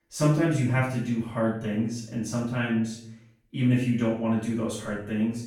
sometimes you have to do hard things and sometimes even if you don't want to do those hard things